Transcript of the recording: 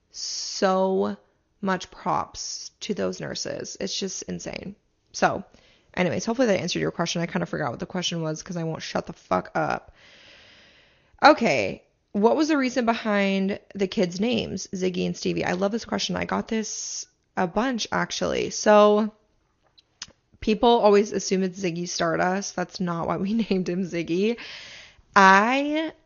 so much props to those nurses, it's just insane. So, anyways, hopefully, that answered your question. I kind of forgot what the question was because I won't shut the fuck up. Okay, what was the reason behind the kids' names, Ziggy and Stevie? I love this question. I got this a bunch actually. So, people always assume it's Ziggy Stardust, that's not why we named him Ziggy. I,